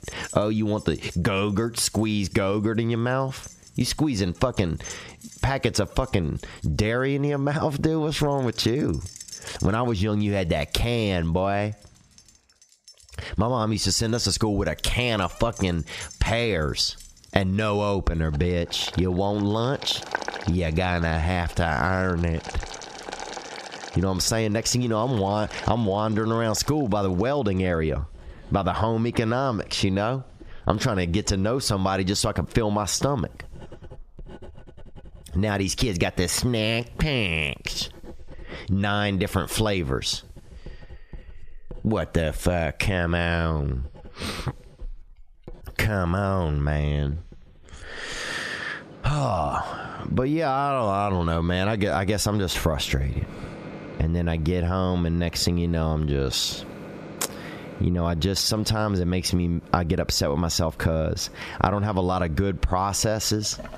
Oh, you want the gogurt? Squeeze gogurt in your mouth. You squeezing fucking packets of fucking dairy in your mouth, dude? What's wrong with you? When I was young, you had that can, boy. My mom used to send us to school with a can of fucking pears and no opener, bitch. You want lunch? You gonna have to earn it you know what i'm saying next thing you know i'm wa- I'm wandering around school by the welding area by the home economics you know i'm trying to get to know somebody just so i can fill my stomach now these kids got the snack packs nine different flavors what the fuck come on come on man oh, but yeah i don't I don't know man i guess, I guess i'm just frustrated and then i get home and next thing you know i'm just you know i just sometimes it makes me i get upset with myself cuz i don't have a lot of good processes